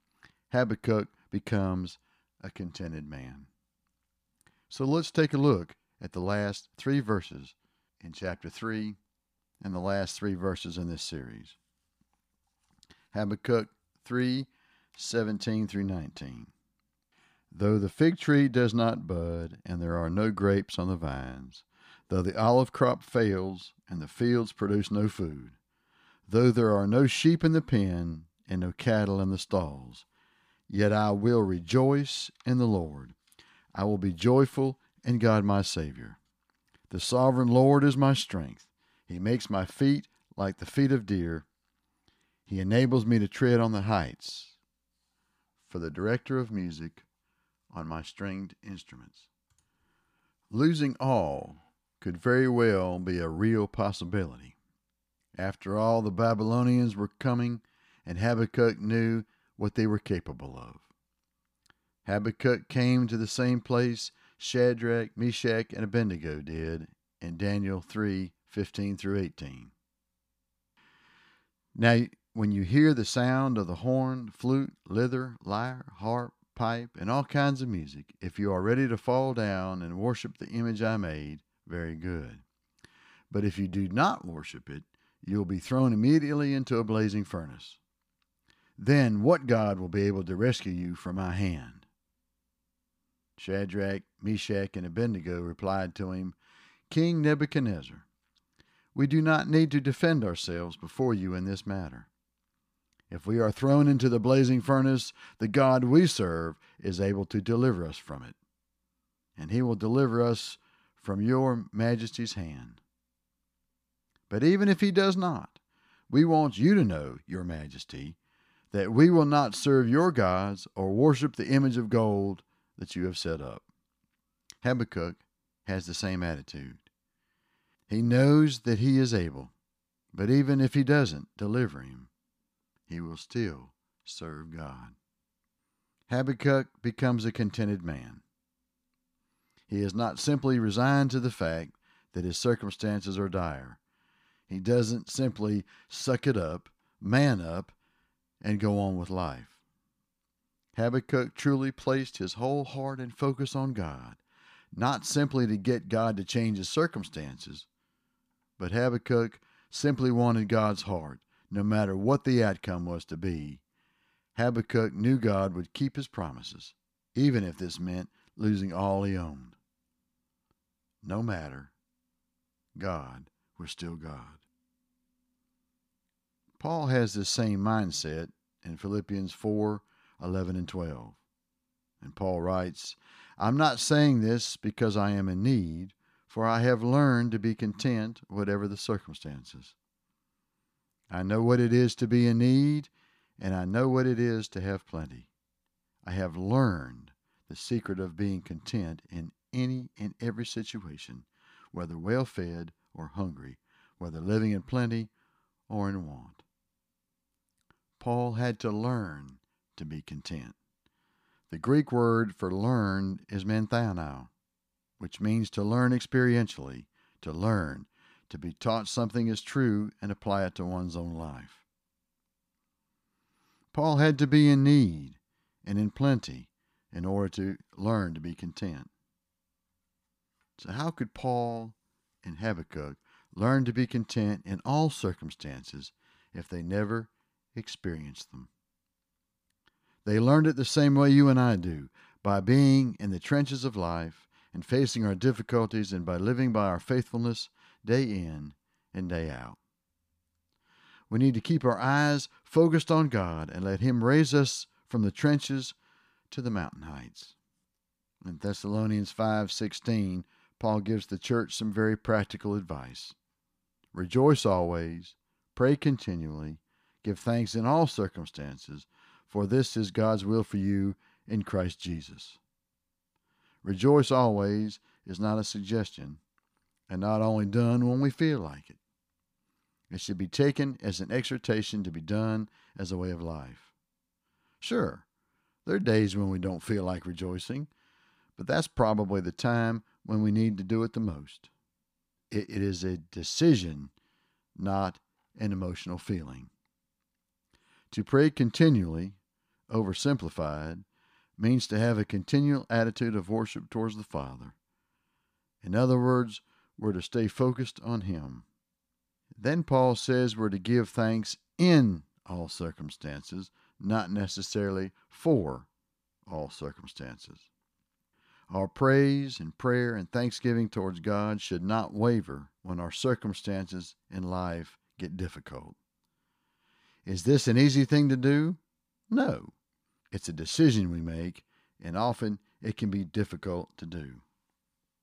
Habakkuk becomes a contented man. So let's take a look at the last three verses. In chapter three and the last three verses in this series Habakkuk three seventeen through nineteen Though the fig tree does not bud and there are no grapes on the vines, though the olive crop fails and the fields produce no food, though there are no sheep in the pen and no cattle in the stalls, yet I will rejoice in the Lord. I will be joyful in God my Savior. The Sovereign Lord is my strength. He makes my feet like the feet of deer. He enables me to tread on the heights. For the director of music on my stringed instruments. Losing all could very well be a real possibility. After all, the Babylonians were coming, and Habakkuk knew what they were capable of. Habakkuk came to the same place. Shadrach, Meshach, and Abednego did in Daniel three, fifteen through eighteen. Now when you hear the sound of the horn, flute, lither, lyre, harp, pipe, and all kinds of music, if you are ready to fall down and worship the image I made, very good. But if you do not worship it, you will be thrown immediately into a blazing furnace. Then what God will be able to rescue you from my hand? Shadrach, Meshach, and Abednego replied to him, King Nebuchadnezzar, we do not need to defend ourselves before you in this matter. If we are thrown into the blazing furnace, the God we serve is able to deliver us from it, and he will deliver us from your majesty's hand. But even if he does not, we want you to know, your majesty, that we will not serve your gods or worship the image of gold. That you have set up. Habakkuk has the same attitude. He knows that he is able, but even if he doesn't deliver him, he will still serve God. Habakkuk becomes a contented man. He is not simply resigned to the fact that his circumstances are dire, he doesn't simply suck it up, man up, and go on with life. Habakkuk truly placed his whole heart and focus on God, not simply to get God to change his circumstances, but Habakkuk simply wanted God's heart, no matter what the outcome was to be. Habakkuk knew God would keep his promises, even if this meant losing all he owned. No matter, God was still God. Paul has this same mindset in Philippians 4. 11 and 12. And Paul writes, I'm not saying this because I am in need, for I have learned to be content, whatever the circumstances. I know what it is to be in need, and I know what it is to have plenty. I have learned the secret of being content in any and every situation, whether well fed or hungry, whether living in plenty or in want. Paul had to learn. To be content. The Greek word for learn is menthanao, which means to learn experientially, to learn, to be taught something is true and apply it to one's own life. Paul had to be in need and in plenty in order to learn to be content. So, how could Paul and Habakkuk learn to be content in all circumstances if they never experienced them? They learned it the same way you and I do, by being in the trenches of life and facing our difficulties and by living by our faithfulness day in and day out. We need to keep our eyes focused on God and let him raise us from the trenches to the mountain heights. In Thessalonians 5:16, Paul gives the church some very practical advice. Rejoice always, pray continually, give thanks in all circumstances for this is god's will for you in christ jesus rejoice always is not a suggestion and not only done when we feel like it it should be taken as an exhortation to be done as a way of life. sure there are days when we don't feel like rejoicing but that's probably the time when we need to do it the most it is a decision not an emotional feeling to pray continually. Oversimplified means to have a continual attitude of worship towards the Father. In other words, we're to stay focused on Him. Then Paul says we're to give thanks in all circumstances, not necessarily for all circumstances. Our praise and prayer and thanksgiving towards God should not waver when our circumstances in life get difficult. Is this an easy thing to do? No. It's a decision we make, and often it can be difficult to do.